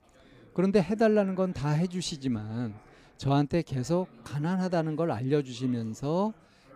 그런데 해달라는 건다 해주시지만, 저한테 계속 가난하다는 걸 알려주시면서